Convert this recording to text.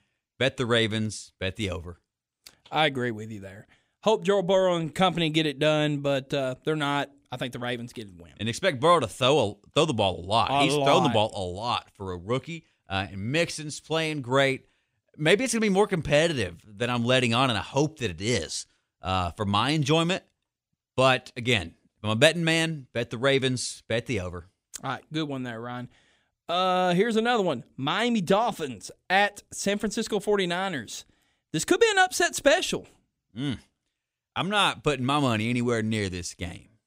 bet the Ravens, bet the over. I agree with you there. Hope Joel Burrow and company get it done, but uh if they're not. I think the Ravens get it win. And expect Burrow to throw a, throw the ball a lot. A He's thrown the ball a lot for a rookie. Uh and Mixon's playing great. Maybe it's gonna be more competitive than I'm letting on, and I hope that it is, uh, for my enjoyment. But again, if I'm a betting man, bet the Ravens, bet the over. All right, good one there, Ryan. Uh, here's another one: Miami Dolphins at San Francisco 49ers. This could be an upset special. Mm. I'm not putting my money anywhere near this game.